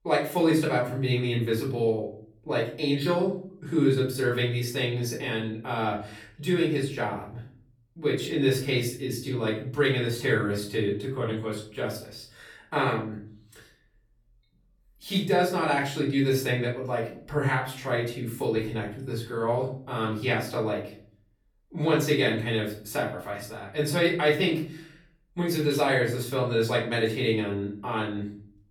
like fully step out from being the invisible like angel who's observing these things and uh doing his job which in this case is to like bring this terrorist to to quote unquote justice um he does not actually do this thing that would like perhaps try to fully connect with this girl um he has to like once again kind of sacrifice that and so i, I think wings of desire is this film that is like meditating on on